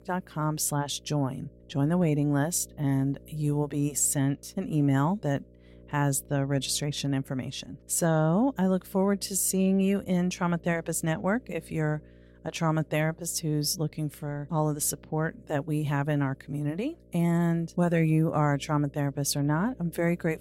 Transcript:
join join the waiting list and you will be sent an email that has the registration information so i look forward to seeing you in trauma therapist network if you're a trauma therapist who's looking for all of the support that we have in our community, and whether you are a trauma therapist or not, I'm very